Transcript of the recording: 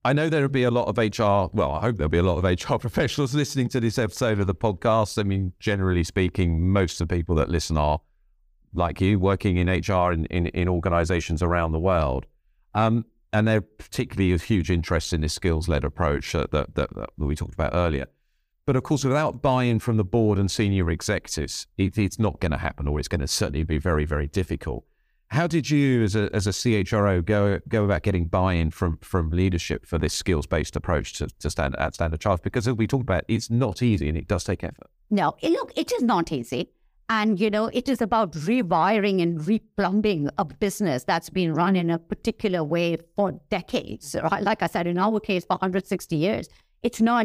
I know there will be a lot of HR, well, I hope there'll be a lot of HR professionals listening to this episode of the podcast. I mean, generally speaking, most of the people that listen are like you working in HR in, in, in organizations around the world. Um, and they're particularly of huge interest in this skills led approach that, that, that we talked about earlier. But of course, without buy in from the board and senior executives, it, it's not going to happen, or it's going to certainly be very, very difficult. How did you as a, as a CHRO go, go about getting buy in from, from leadership for this skills based approach to, to stand at Standard Charge? Because as we talked about, it's not easy and it does take effort. No, look, it, it is not easy. And you know, it is about rewiring and replumbing a business that's been run in a particular way for decades. Right? Like I said, in our case, for 160 years, it's